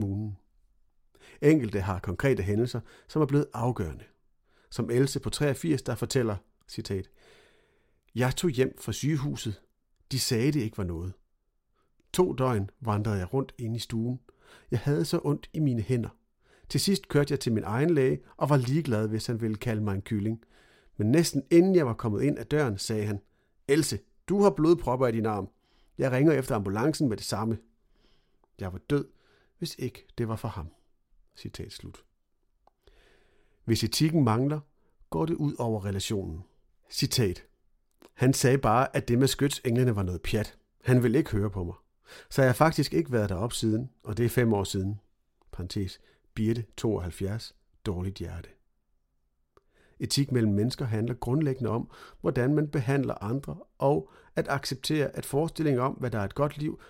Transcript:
Enkelte har konkrete hændelser, som er blevet afgørende. Som Else på 83, der fortæller, citat, jeg tog hjem fra sygehuset. De sagde, det ikke var noget. To døgn vandrede jeg rundt ind i stuen. Jeg havde så ondt i mine hænder. Til sidst kørte jeg til min egen læge og var ligeglad, hvis han ville kalde mig en kylling. Men næsten inden jeg var kommet ind af døren, sagde han, Else, du har blodpropper i din arm. Jeg ringer efter ambulancen med det samme. Jeg var død, hvis ikke det var for ham. Citat slut. Hvis etikken mangler, går det ud over relationen. Citat. Han sagde bare, at det med englene var noget pjat. Han vil ikke høre på mig. Så jeg har faktisk ikke været derop siden, og det er fem år siden. Parenthes. Birte, 72. Dårligt hjerte. Etik mellem mennesker handler grundlæggende om, hvordan man behandler andre, og at acceptere, at forestillingen om, hvad der er et godt liv,